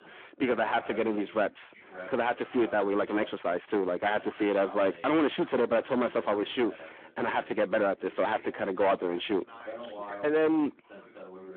because I have to get in these reps because I have to see it that way, like an exercise too. Like I have to see it as like I don't want to shoot today, but I told myself I would shoot, and I have to get better at this, so I have to kind of go out there and shoot. And then,